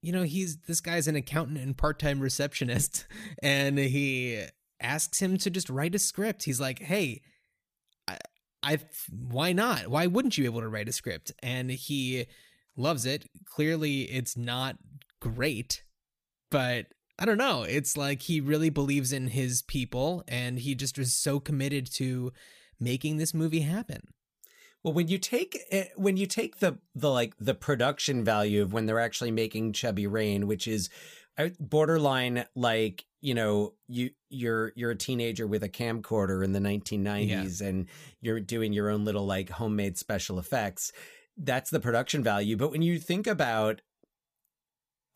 you know, he's this guy's an accountant and part-time receptionist, and he asks him to just write a script. He's like, "Hey, I, I've, why not? Why wouldn't you be able to write a script?" And he loves it. Clearly, it's not great, but I don't know. It's like he really believes in his people, and he just was so committed to making this movie happen. Well when you take it, when you take the, the like the production value of when they're actually making Chubby Rain which is borderline like you know you you're you're a teenager with a camcorder in the 1990s yeah. and you're doing your own little like homemade special effects that's the production value but when you think about